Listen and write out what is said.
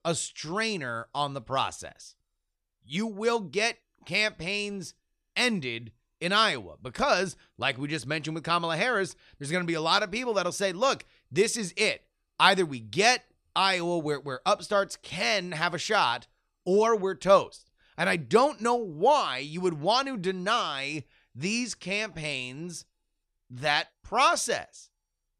a strainer on the process. You will get campaigns ended. In Iowa, because like we just mentioned with Kamala Harris, there's going to be a lot of people that'll say, Look, this is it. Either we get Iowa where upstarts can have a shot, or we're toast. And I don't know why you would want to deny these campaigns that process.